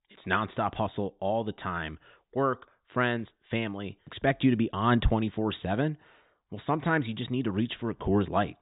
It's nonstop hustle all the time. Work, friends, family, expect you to be on 24 7. Well, sometimes you just need to reach for a Coors Light